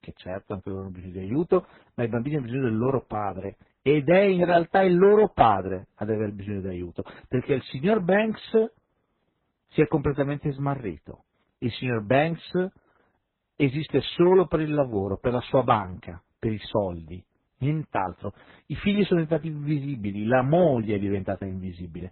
che certo anche loro hanno bisogno di aiuto, ma i bambini hanno bisogno del loro padre, ed è in realtà il loro padre ad aver bisogno di aiuto, perché il signor Banks si è completamente smarrito. Il signor Banks esiste solo per il lavoro, per la sua banca, per i soldi, nient'altro. I figli sono diventati invisibili, la moglie è diventata invisibile,